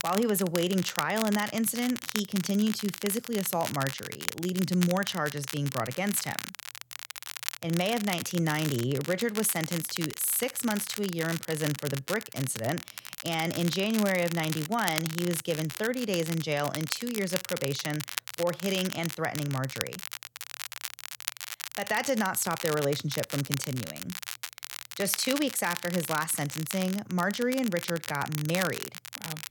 he was awaiting trial in that incident, he continued to physically assault Marjorie, leading to more charges being brought against him. In May of 1990, Richard was sentenced to 6 months to a year in prison for the brick incident, and in January of 91, he was given 30 days in jail and 2 years of probation for hitting and threatening Marjorie. But that did not stop their relationship from continuing. Just 2 weeks after his last sentencing, Marjorie and Richard got married. Wow.